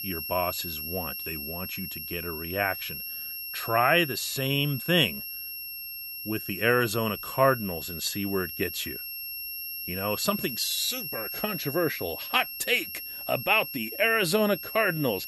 your bosses want. They want you to get a reaction. Try the same thing with the Arizona Cardinals and see where it gets you. You know, something super controversial, hot take about the Arizona Cardinals.